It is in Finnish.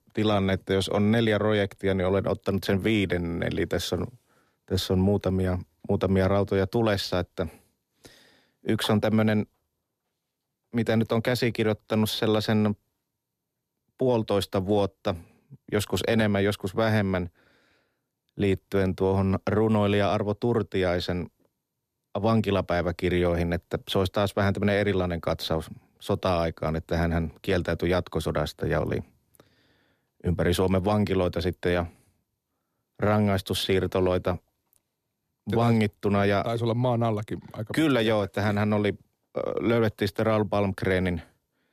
tilanne, että jos on neljä projektia, niin olen ottanut sen viiden. Eli tässä on, tässä on muutamia, muutamia rautoja tulessa, että... Yksi on tämmöinen, mitä nyt on käsikirjoittanut sellaisen puolitoista vuotta, joskus enemmän, joskus vähemmän, liittyen tuohon runoilija Arvo Turtiaisen vankilapäiväkirjoihin. Että se olisi taas vähän tämmöinen erilainen katsaus sota-aikaan, että hänhän kieltäytyi jatkosodasta ja oli ympäri Suomen vankiloita sitten ja rangaistussiirtoloita vangittuna. Taisi ja taisi olla maan allakin aika Kyllä paljon. joo, että hän oli, löydettiin sitten Raul Palmgrenin